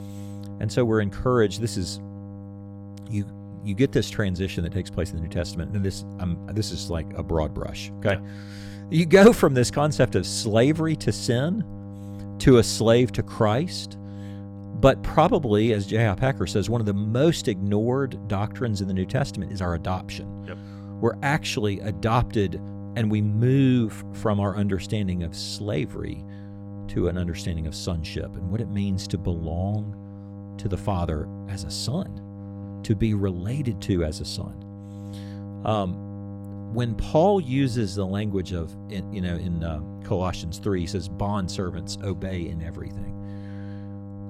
And so we're encouraged. This is you you get this transition that takes place in the New Testament, and this um, this is like a broad brush. Okay, you go from this concept of slavery to sin, to a slave to Christ. But probably, as Jay Packer says, one of the most ignored doctrines in the New Testament is our adoption. Yep. We're actually adopted and we move from our understanding of slavery to an understanding of sonship and what it means to belong to the Father as a son, to be related to as a son. Um, when Paul uses the language of, you know, in uh, Colossians 3, he says, "'Bond servants obey in everything.'"